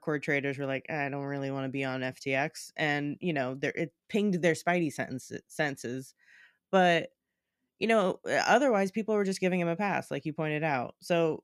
traders were like, I don't really want to be on FTX. And, you know, it pinged their spidey senses. But, you know, otherwise people were just giving him a pass, like you pointed out. So,